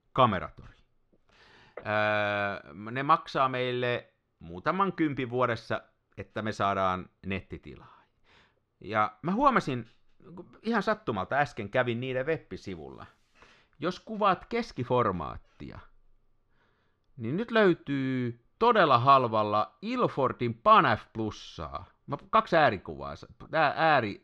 kameratori. ne maksaa meille muutaman kympi vuodessa, että me saadaan nettitilaa. Ja mä huomasin, ihan sattumalta äsken kävin niiden web-sivulla. Jos kuvaat keskiformaattia, niin nyt löytyy todella halvalla Ilfordin Panaf Plusaa. Kaksi äärikuvaa. Tämä, ääri,